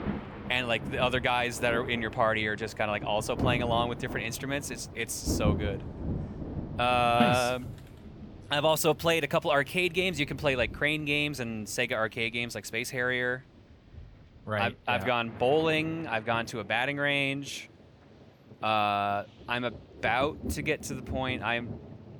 And, like, the other guys that are in your party are just, kind of, like, also playing along with different instruments. It's, it's so good. Uh, nice. I've also played a couple arcade games. You can play, like, crane games and Sega arcade games, like Space Harrier right I've, yeah. I've gone bowling, I've gone to a batting range uh, I'm about to get to the point i'm